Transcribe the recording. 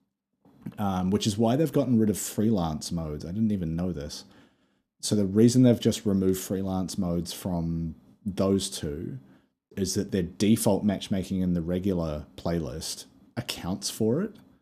Um, which is why they've gotten rid of freelance modes i didn't even know this so the reason they've just removed freelance modes from those two is that their default matchmaking in the regular playlist accounts for it